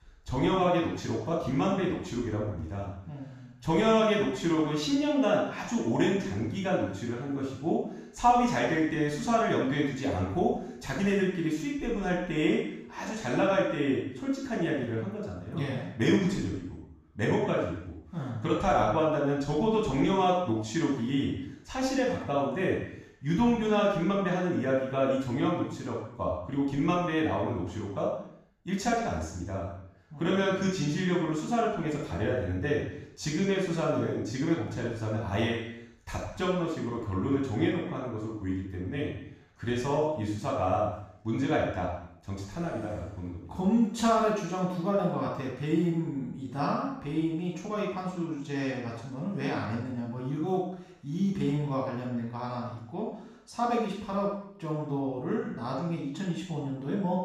정여각의 녹취록과 김만배 녹취록이라고 봅니다. 음. 정여각의 녹취록은 10년간 아주 오랜 장기간 녹취를 한 것이고, 사업이 잘될때 수사를 염두에 두지 않고, 자기네들끼리 수익 배분할 때, 아주 잘 나갈 때 솔직한 이야기를 한 거잖아요. 네. 매우 구체적이고. 메모까지 있고 음. 그렇다라고 한다면 적어도 정영학 녹취록이 사실에 가까운데 유동규나 김만배 하는 이야기가 이 정영학 녹취록과 그리고 김만배에 나오는 녹취록과 일치하지가 않습니다. 음. 그러면 그 진실 여부를 수사를 통해서 가려야 되는데 지금의 수사는 지금의 검찰의 수사는 아예 답정너식으로 결론을 정해놓고 하는 것으로 보이기 때문에 그래서 이 수사가 문제가 있다. 정치 탄압이다라고 보는 겁니다. 검찰의 주장은 두 갈래인 것 같아요. 배임이다, 배임이 초과익 환수제 같은 거는 왜안 했느냐. 뭐, 일곱, 이 배임과 관련된 거 하나 있고, 428억 정도를 나중에 2025년도에 뭐,